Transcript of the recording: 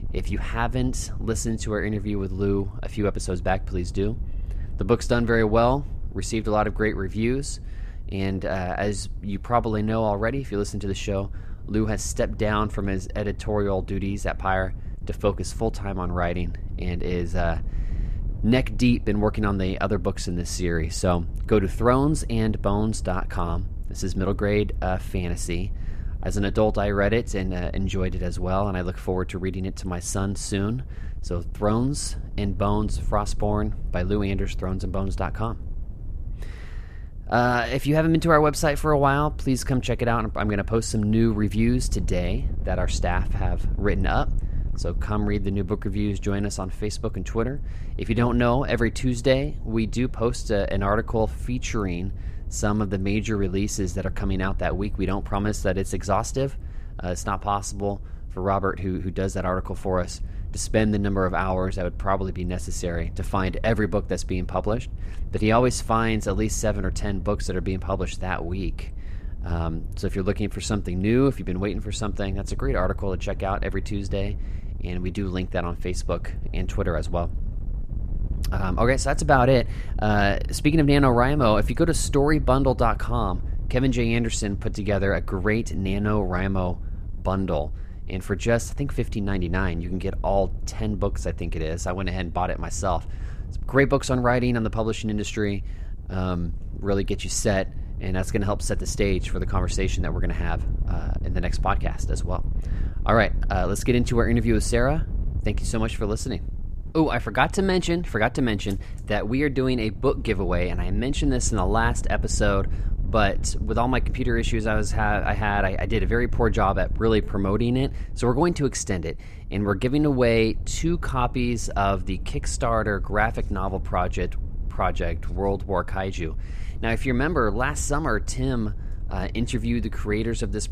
If you haven't listened to our interview with Lou a few episodes back, please do. The book's done very well, received a lot of great reviews. And uh, as you probably know already, if you listen to the show, Lou has stepped down from his editorial duties at Pyre to focus full time on writing and is uh, neck deep in working on the other books in this series. So go to thronesandbones.com. This is middle grade uh, fantasy. As an adult, I read it and uh, enjoyed it as well. And I look forward to reading it to my son soon. So, Thrones and Bones Frostborn by Lou Anders, thronesandbones.com. Uh, if you haven't been to our website for a while, please come check it out. I'm going to post some new reviews today that our staff have written up. So come read the new book reviews, join us on Facebook and Twitter. If you don't know, every Tuesday we do post a, an article featuring some of the major releases that are coming out that week. We don't promise that it's exhaustive, uh, it's not possible for Robert, who, who does that article for us. To spend the number of hours that would probably be necessary to find every book that's being published. But he always finds at least seven or 10 books that are being published that week. Um, so if you're looking for something new, if you've been waiting for something, that's a great article to check out every Tuesday. And we do link that on Facebook and Twitter as well. Um, okay, so that's about it. Uh, speaking of NaNoWriMo, if you go to storybundle.com, Kevin J. Anderson put together a great NaNoWriMo bundle and for just i think 15.99 you can get all 10 books i think it is i went ahead and bought it myself it's great books on writing on the publishing industry um, really get you set and that's going to help set the stage for the conversation that we're going to have uh, in the next podcast as well all right uh, let's get into our interview with sarah thank you so much for listening oh i forgot to mention forgot to mention that we are doing a book giveaway and i mentioned this in the last episode but with all my computer issues i was ha- i had I-, I did a very poor job at really promoting it so we're going to extend it and we're giving away two copies of the kickstarter graphic novel project project world war kaiju now if you remember last summer tim uh, interviewed the creators of this